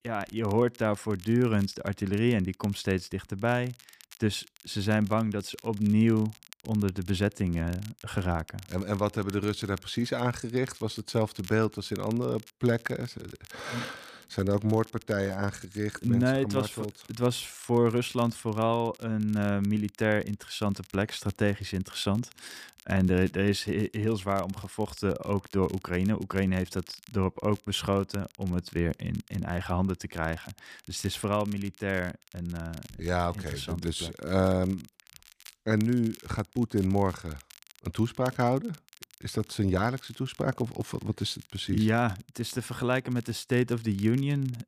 ja, je hoort daar voortdurend de artillerie en die komt steeds dichterbij. Dus ze zijn bang dat ze opnieuw onder de bezettingen geraken. En, en wat hebben de Russen daar precies aangericht? Was het hetzelfde beeld als in andere plekken? Zijn er ook moordpartijen aangericht? Mensen nee, het was, voor, het was voor Rusland vooral een uh, militair interessante plek, strategisch interessant. En er is he, heel zwaar om gevochten, ook door Oekraïne. Oekraïne heeft dat dorp ook beschoten om het weer in, in eigen handen te krijgen. Dus het is vooral militair. En, uh, ja, oké. Okay. Dus, dus, um, en nu gaat Poetin morgen een toespraak houden. Is dat zijn jaarlijkse toespraak? Of, of wat is het precies? Ja, het is te vergelijken met de State of the Union